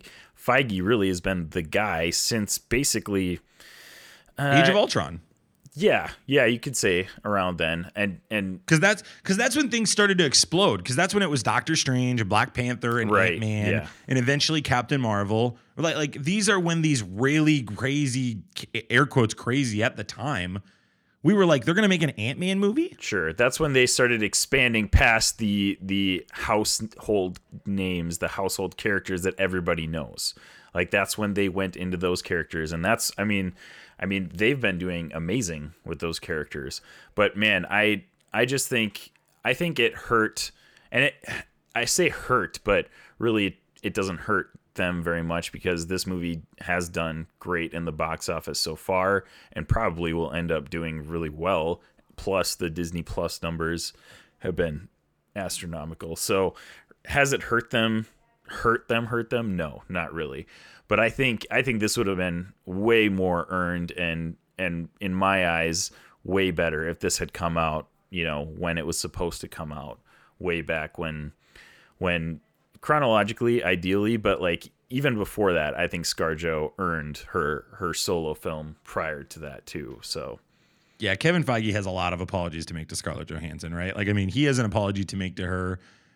Feige really has been the guy since basically uh, Age of Ultron. Yeah, yeah, you could say around then, and and because that's because that's when things started to explode. Because that's when it was Doctor Strange, Black Panther, and right, Ant Man, yeah. and eventually Captain Marvel. Like, like these are when these really crazy, air quotes crazy at the time. We were like, they're gonna make an Ant Man movie. Sure, that's when they started expanding past the the household names, the household characters that everybody knows. Like, that's when they went into those characters, and that's I mean. I mean, they've been doing amazing with those characters. But man, I I just think I think it hurt and it I say hurt, but really it doesn't hurt them very much because this movie has done great in the box office so far and probably will end up doing really well. Plus the Disney Plus numbers have been astronomical. So, has it hurt them? Hurt them? Hurt them? No, not really. But I think I think this would have been way more earned and and in my eyes way better if this had come out you know when it was supposed to come out way back when when chronologically ideally but like even before that I think Scarjo earned her her solo film prior to that too so yeah Kevin Feige has a lot of apologies to make to Scarlett Johansson right like I mean he has an apology to make to her